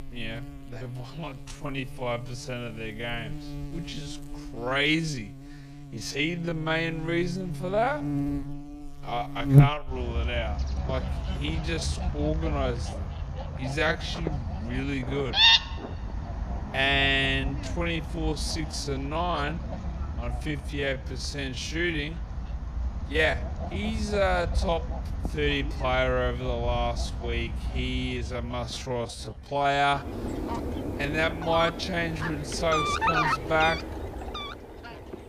you know, they've won like 25% of their games, which is crazy. Is he the main reason for that? I can't rule it out. Like, he just organizes them. He's actually really good. And 24, 6 and 9 on 58% shooting. Yeah, he's a top 30 player over the last week. He is a must roster player. And that might change when Suggs comes back.